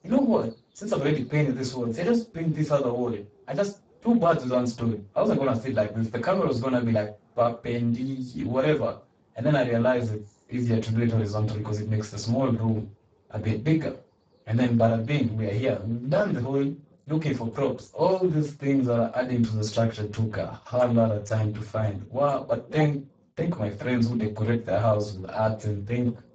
you know what? Since I've already painted this wall, so I just paint this other wall. I just, two birds with one stone. I wasn't going to sit like this. The camera was going to be like, whatever. And then I realized it's easier to do it horizontal because it makes the small room a bit bigger. And then, but being, we are here. We've done the whole looking for props all these things that are adding to the structure took a whole lot of time to find Wow! but think think my friends who decorate their house with ads. and think